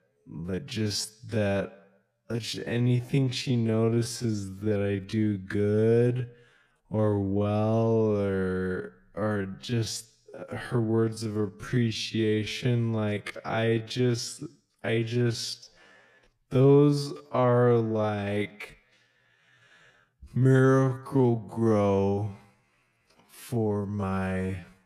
like just that just anything she notices that i do good or well or or just her words of appreciation like i just i just those are like miracle grow for my